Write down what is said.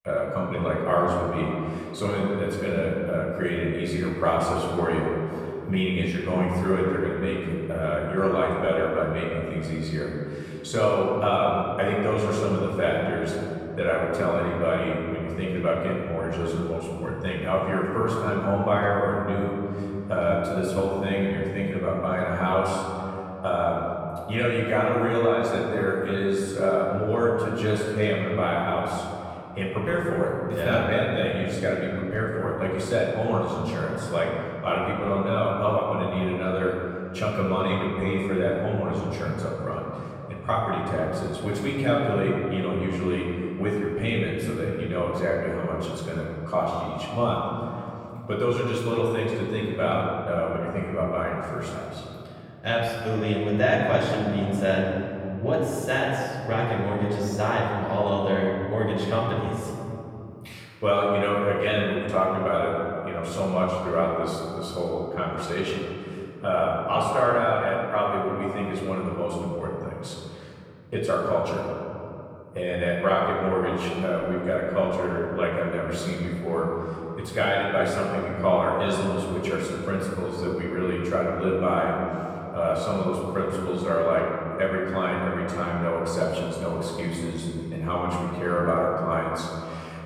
a company like ours would be, someone that's gonna uh, create an easier process for you, meaning as you're going through it, they're gonna make uh, your life better by making things easier. So um, I think those are some of the factors that i would tell anybody when you're thinking about getting a mortgage those are the most important thing now if you're a first time home buyer or a new uh, to this whole thing and you're thinking about buying a house um, you know you got to realize that there is uh, more to just hey i'm going to buy a house and prepare for it it's yeah. not a bad thing you just got to be prepared for it like you said homeowners insurance like a lot of people don't know oh i'm going to need another chunk of money to pay for that homeowners insurance up front and property taxes, which we calculate, you know, usually with your payment, so that you know exactly how much it's going to cost you each month. But those are just little things to think about uh, when you're thinking about buying your first house. Absolutely. And with that question being said, what sets Rocket Mortgage aside from all other mortgage companies? Well, you know, again, we've talked about it, you know, so much throughout this this whole conversation. Um, I'll start out at probably what we think is one of the most important things. It's our culture. And at Rocket Mortgage, uh, we've got a culture like I've never seen before. It's guided by something we call our isms, which are some principles that we really try to live by. Uh, some of those principles are like every client, every time, no exceptions, no excuses, and, and how much we care about our clients,